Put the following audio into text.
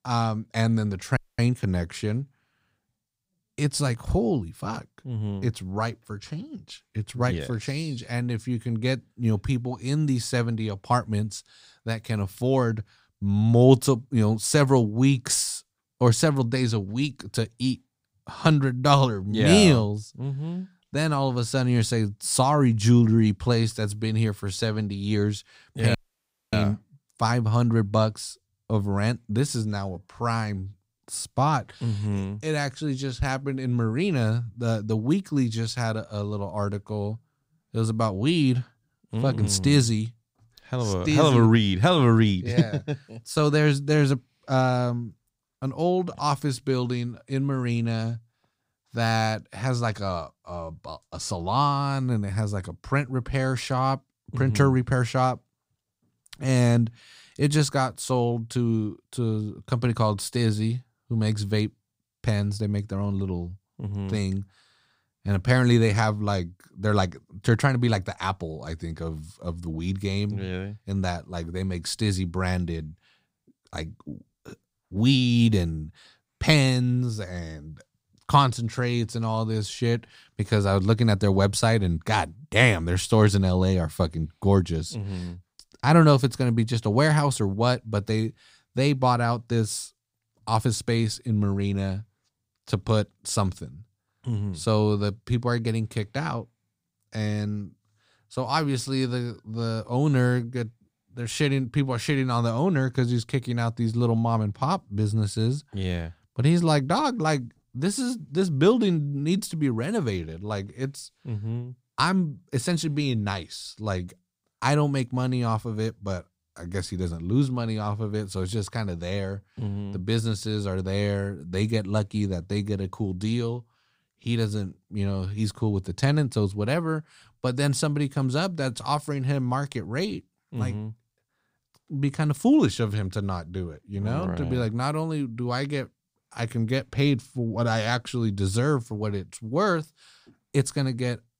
and then the train connection it's like holy fuck mm-hmm. it's ripe for change it's ripe yes. for change and if you can get you know people in these 70 apartments that can afford multiple you know several weeks or several days a week to eat hundred dollar yeah. meals mm-hmm. then all of a sudden you're saying sorry jewelry place that's been here for 70 years paying yeah. 500 bucks of rent this is now a prime Spot. Mm-hmm. It actually just happened in Marina. the The weekly just had a, a little article. It was about weed. Mm-hmm. Fucking Stizzy. Hell of stizzy. a hell of a read. Hell of a read. yeah. So there's there's a um an old office building in Marina that has like a a, a salon and it has like a print repair shop, printer mm-hmm. repair shop, and it just got sold to to a company called Stizzy. Makes vape pens. They make their own little mm-hmm. thing, and apparently they have like they're like they're trying to be like the Apple, I think, of of the weed game. Really, in that like they make Stizzy branded like weed and pens and concentrates and all this shit. Because I was looking at their website, and god damn, their stores in LA are fucking gorgeous. Mm-hmm. I don't know if it's gonna be just a warehouse or what, but they they bought out this office space in marina to put something mm-hmm. so the people are getting kicked out and so obviously the the owner get they're shitting people are shitting on the owner because he's kicking out these little mom and pop businesses yeah but he's like dog like this is this building needs to be renovated like it's mm-hmm. i'm essentially being nice like i don't make money off of it but i guess he doesn't lose money off of it so it's just kind of there mm-hmm. the businesses are there they get lucky that they get a cool deal he doesn't you know he's cool with the tenants so those whatever but then somebody comes up that's offering him market rate mm-hmm. like it'd be kind of foolish of him to not do it you know right. to be like not only do i get i can get paid for what i actually deserve for what it's worth it's going to get